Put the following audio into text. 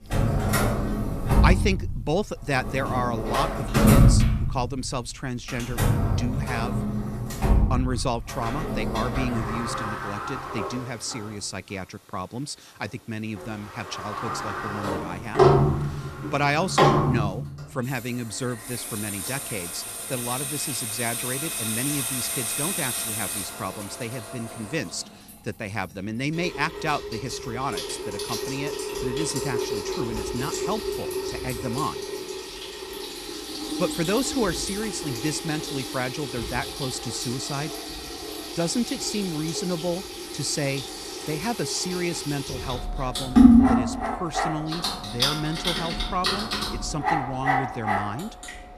I think both that there are a lot of kids who call themselves transgender who do have unresolved trauma. They are being abused and neglected. They do have serious psychiatric problems. I think many of them have childhoods like the one that I had. But I also know. From having observed this for many decades, that a lot of this is exaggerated, and many of these kids don't actually have these problems. They have been convinced that they have them, and they may act out the histrionics that accompany it, but it isn't actually true, and it's not helpful to egg them on. But for those who are seriously this mentally fragile, they're that close to suicide, doesn't it seem reasonable to say they have a serious mental health problem? That is personally their mental health problem. It's something wrong with their mind